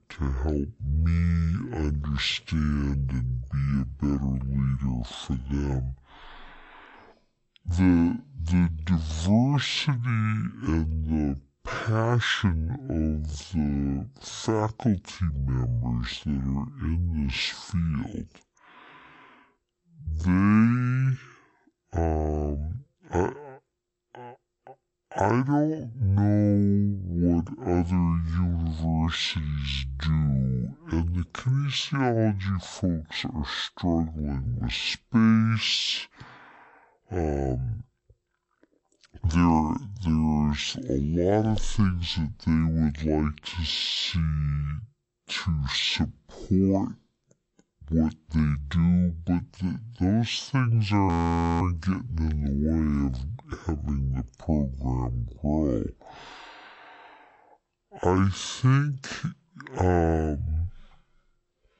to help me understand and be a better leader for them, the the diversity and the passion of the faculty members that are in this field, they. Um, I I don't know what other universities do, and the kinesiology folks are struggling with space. Um, there, there is a lot of things that they would like to see to support what they do, but th- those things aren't getting in the way of having the program grow. I think um,